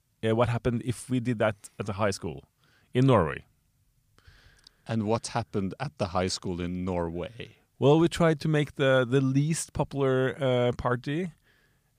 uh, what happened if we did that at the high school in norway and what happened at the high school in norway well we tried to make the, the least popular uh, party